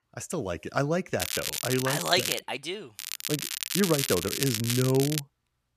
i, I still like it i like that though i like, I like it i do like you're right though there is no